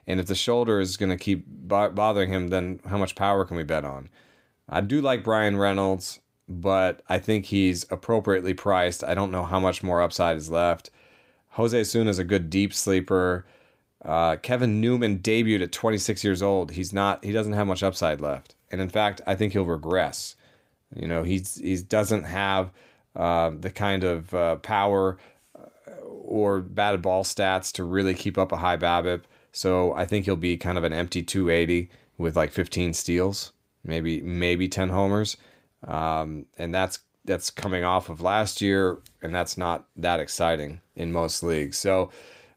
and if the shoulder is going to keep b- bothering him then how much power can we bet on i do like brian reynolds but i think he's appropriately priced i don't know how much more upside is left jose soon is a good deep sleeper uh, kevin newman debuted at 26 years old he's not he doesn't have much upside left and in fact i think he'll regress you know he's he doesn't have uh, the kind of uh, power or batted ball stats to really keep up a high BABIP. so i think he'll be kind of an empty 280 with like 15 steals maybe maybe 10 homers um, and that's that's coming off of last year and that's not that exciting in most leagues so